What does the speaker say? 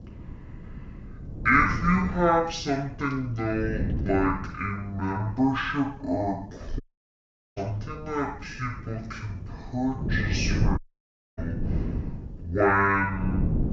If you have something though like a membership or a course, something that people can purchase from when